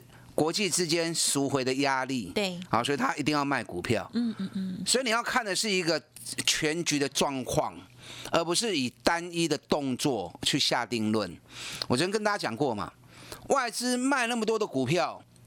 国际之间赎回的压力。对。啊，所以他一定要卖股票。嗯嗯嗯。所以你要看的是一个全局的状况。而不是以单一的动作去下定论。我之前跟大家讲过嘛，外资卖那么多的股票